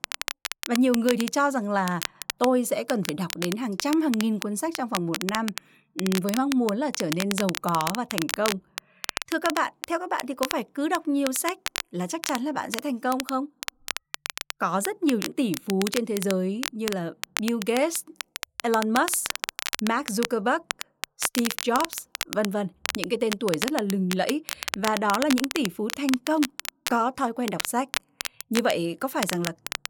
và nhiều người thì cho rằng là tôi sẽ cần phải đọc đến hàng trăm hàng nghìn cuốn sách trong vòng một năm với mong muốn là trở nên giàu có và thành công. Thưa các bạn, theo các bạn thì có phải cứ đọc nhiều sách là chắc chắn là bạn sẽ thành công không? Có rất nhiều những tỷ phú trên thế giới như là Bill Gates, Elon Musk, Mark Zuckerberg, Steve Jobs, vân vân Những cái tên tuổi rất là lừng lẫy và đó là những tỷ phú thành công có thói quen đọc sách. Như vậy có phải rằng là